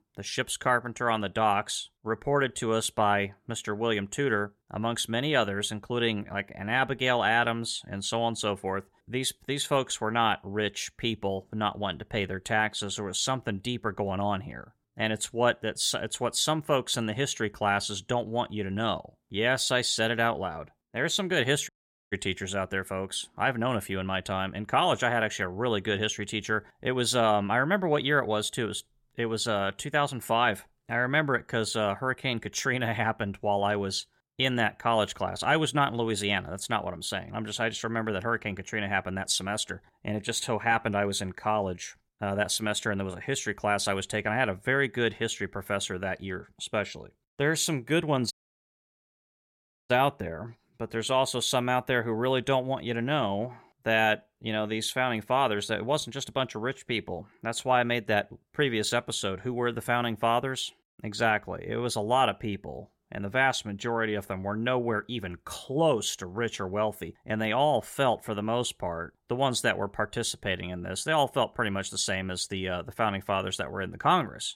the ship's carpenter on the docks, reported to us by mister William Tudor, amongst many others, including like an Abigail Adams and so on and so forth, these these folks were not rich people not wanting to pay their taxes. There was something deeper going on here. And it's what, that's, it's what some folks in the history classes don't want you to know. Yes, I said it out loud. There are some good history teachers out there, folks. I've known a few in my time. In college, I had actually a really good history teacher. It was, um, I remember what year it was, too. It was, it was uh, 2005. I remember it because uh, Hurricane Katrina happened while I was in that college class. I was not in Louisiana. That's not what I'm saying. I'm just, I just remember that Hurricane Katrina happened that semester. And it just so happened I was in college. Uh, That semester, and there was a history class I was taking. I had a very good history professor that year, especially. There's some good ones out there, but there's also some out there who really don't want you to know that, you know, these founding fathers, that it wasn't just a bunch of rich people. That's why I made that previous episode. Who were the founding fathers? Exactly. It was a lot of people. And the vast majority of them were nowhere even close to rich or wealthy, and they all felt for the most part the ones that were participating in this. They all felt pretty much the same as the uh, the founding fathers that were in the Congress